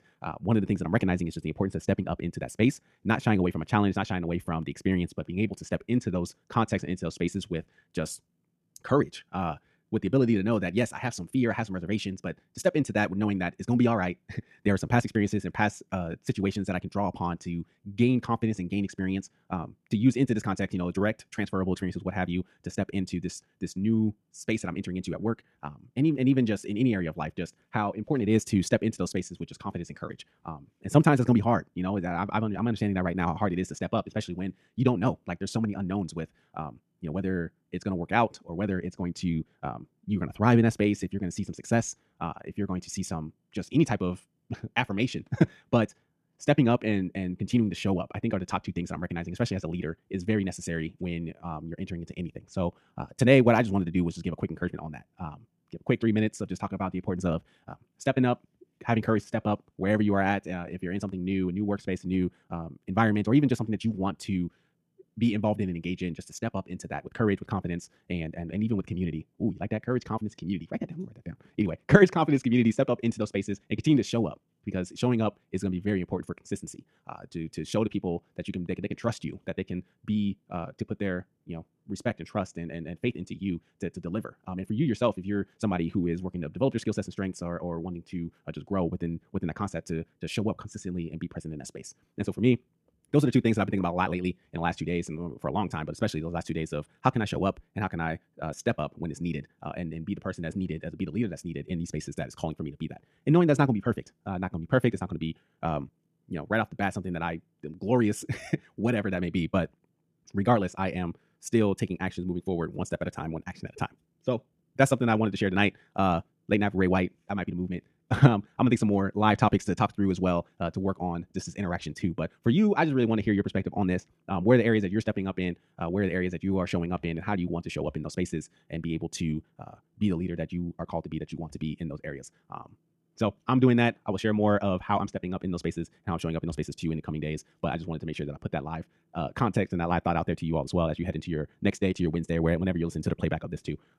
uh, one of the things that I'm recognizing is just the importance of stepping up into that space, not shying away from a challenge, not shying away from the experience, but being able to step into those. Context and into those spaces with just courage, uh, with the ability to know that, yes, I have some fear, I have some reservations, but to step into that with knowing that it's going to be all right. there are some past experiences and past uh, situations that I can draw upon to gain confidence and gain experience um, to use into this context, you know, direct transferable experiences, what have you, to step into this. This new space that I'm entering into at work, um, and even, and even just in any area of life, just how important it is to step into those spaces with just confidence and courage. Um, and sometimes it's going to be hard. You know that I've, I've under, I'm understanding that right now how hard it is to step up, especially when you don't know. Like there's so many unknowns with um, you know whether it's going to work out or whether it's going to um, you're gonna thrive in that space if you're gonna see some success uh, if you're going to see some just any type of affirmation but stepping up and and continuing to show up i think are the top two things that i'm recognizing especially as a leader is very necessary when um, you're entering into anything so uh, today what i just wanted to do was just give a quick encouragement on that um, you have a quick three minutes of just talking about the importance of um, stepping up, having courage to step up wherever you are at. Uh, if you're in something new, a new workspace, a new um, environment, or even just something that you want to be involved in and engage in, just to step up into that with courage, with confidence, and, and, and even with community ooh you like that courage confidence community write that down write that down anyway courage confidence community step up into those spaces and continue to show up because showing up is going to be very important for consistency uh, to to show the people that you can they can, they can trust you that they can be uh, to put their you know respect and trust and and, and faith into you to, to deliver um, and for you yourself, if you're somebody who is working to develop your skill sets and strengths, or or wanting to uh, just grow within within that concept to just show up consistently and be present in that space. And so for me, those are the two things that I've been thinking about a lot lately, in the last two days, and for a long time. But especially those last two days of how can I show up and how can I uh, step up when it's needed. Uh, and and be the person that's needed as a, be the leader that's needed in these spaces that is calling for me to be that. And knowing that it's not going to be perfect, uh, not going to be perfect. It's not going to be, um, you know, right off the bat, something that I am glorious, whatever that may be. But regardless, I am still taking actions, moving forward one step at a time, one action at a time. So that's something I wanted to share tonight. Uh, Late night for Ray White. That might be the movement. um, I'm going to think some more live topics to talk through as well uh, to work on just this interaction, too. But for you, I just really want to hear your perspective on this. Um, Where are the areas that you're stepping up in? Uh, Where are the areas that you are showing up in? And how do you want to show up in those spaces and be able to uh, be the leader that you are called to be, that you want to be in those areas? Um, so i'm doing that i will share more of how i'm stepping up in those spaces and how i'm showing up in those spaces to you in the coming days but i just wanted to make sure that i put that live uh context and that live thought out there to you all as well as you head into your next day to your wednesday or whenever you listen to the playback of this too